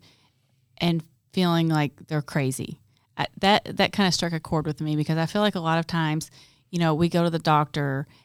and feeling like they're crazy, I, that that kind of struck a chord with me because I feel like a lot of times, you know, we go to the doctor